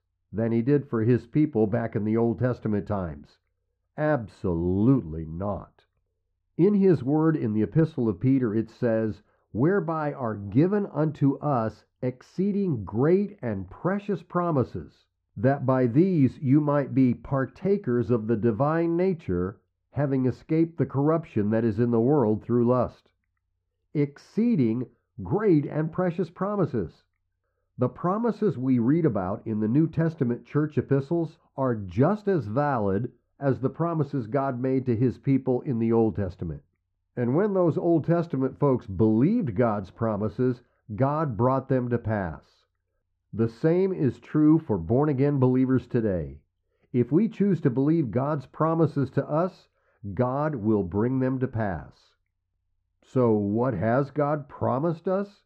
than he did for his people back in the Old Testament times? Absolutely not. In his word in the Epistle of Peter, it says, Whereby are given unto us exceeding great and precious promises. That by these you might be partakers of the divine nature, having escaped the corruption that is in the world through lust. Exceeding great and precious promises. The promises we read about in the New Testament church epistles are just as valid as the promises God made to his people in the Old Testament. And when those Old Testament folks believed God's promises, God brought them to pass. The same is true for born again believers today. If we choose to believe God's promises to us, God will bring them to pass. So, what has God promised us?